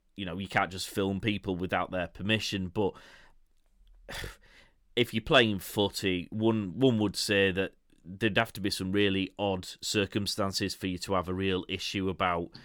you know you can't just film people without their permission, but. If you're playing footy, one, one would say that there'd have to be some really odd circumstances for you to have a real issue about